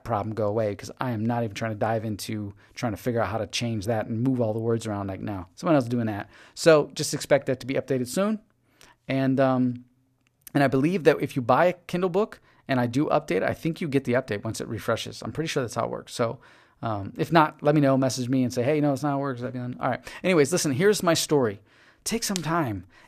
problem go away, because I am not even trying to dive into trying to figure out how to change that and move all the words around like now. Someone else is doing that. So just expect that to be updated soon. And um, and I believe that if you buy a Kindle book and I do update, I think you get the update once it refreshes. I'm pretty sure that's how it works. So. Um, if not, let me know. Message me and say, "Hey, you no, know, it's not working." All right. Anyways, listen. Here's my story. Take some time